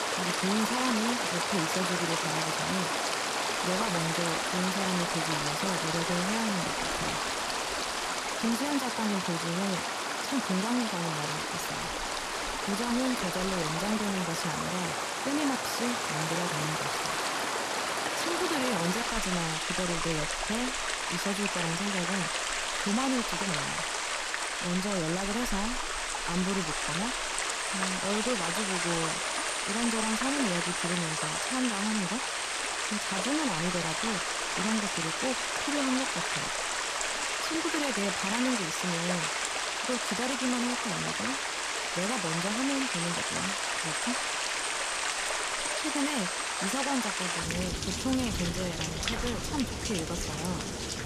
그리고 좋은 사람이 옆에 있어주기를 바라기 전에, 내가 먼저 좋은 사람이 되기 위해서 노력을 해야 하는 것 같아요. 김수현 작가님 글 중에 참 공감가는 말이 있어요. 우정은 저절로 연장되는 것이 아니라 끊임없이 만들어가는 것이다. 친구들이 언제까지나 그대로 내 옆에 있어줄 거란 생각은 교만일지도 몰라요. 먼저 연락을 해서 안부를 묻거나 음, 얼굴 마주 보고 이런저런 사는 이야기 들으면서 차 한잔 하는 거? 자주는 아니더라도 이런 것들이 꼭 필요한 것 같아요. 친구들에게 바라는 게 있으면 그걸 기다리기만 할게 아니고 내가 먼저 하면 되는 거고요. 그렇죠? 최근에 이석원 작가님의 보통의 존재라는 책을 참 좋게 읽었어요.